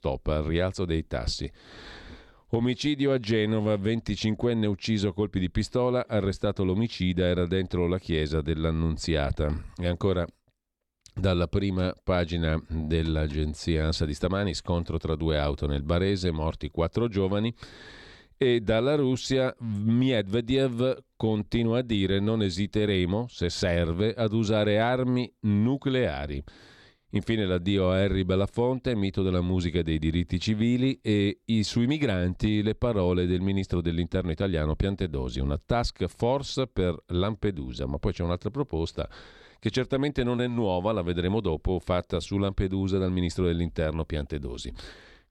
al rialzo dei tassi. Omicidio a Genova, 25enne ucciso a colpi di pistola, arrestato l'omicida, era dentro la chiesa dell'Annunziata. E ancora dalla prima pagina dell'agenzia ANSA di stamani, scontro tra due auto nel Barese, morti quattro giovani. E dalla Russia, Medvedev continua a dire non esiteremo se serve ad usare armi nucleari. Infine, l'addio a Harry Belafonte, mito della musica e dei diritti civili. E i sui migranti, le parole del ministro dell'interno italiano Piantedosi. Una task force per Lampedusa. Ma poi c'è un'altra proposta, che certamente non è nuova, la vedremo dopo: fatta su Lampedusa dal ministro dell'interno Piantedosi.